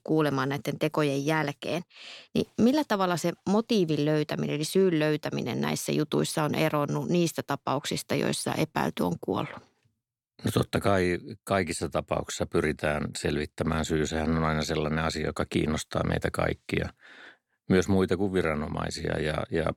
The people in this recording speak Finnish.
kuulemaan näiden tekojen jälkeen. Niin millä tavalla se motiivin löytäminen, eli syyn löytäminen näissä jutuissa on eronnut niistä tapauksista, joissa epäilty on kuollut? No totta kai kaikissa tapauksissa pyritään selvittämään syy. Sehän on aina sellainen asia, joka kiinnostaa meitä kaikkia, myös muita kuin viranomaisia. Ja, ja